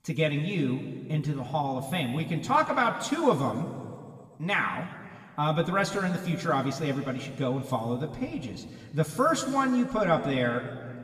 to getting you into the Hall of Fame. We can talk about two of them now, uh, but the rest are in the future. Obviously, everybody should go and follow the pages. The first one you put up there